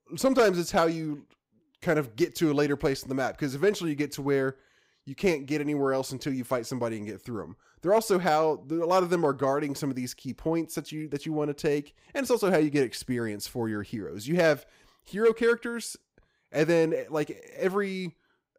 sometimes it's how you kind of get to a later place in the map because eventually you get to where you can't get anywhere else until you fight somebody and get through them they're also how a lot of them are guarding some of these key points that you that you want to take and it's also how you get experience for your heroes you have hero characters and then like every